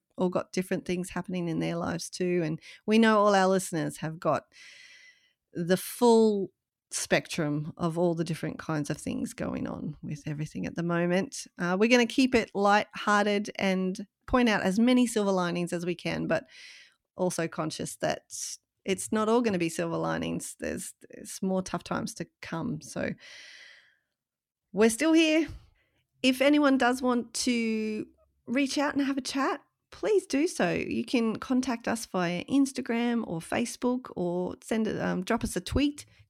all got different things happening in their lives too and we know all our listeners have got the full spectrum of all the different kinds of things going on with everything at the moment uh, we're going to keep it light hearted and point out as many silver linings as we can but also conscious that it's not all going to be silver linings. There's, there's more tough times to come. So we're still here. If anyone does want to reach out and have a chat, please do so. You can contact us via Instagram or Facebook, or send um, drop us a tweet.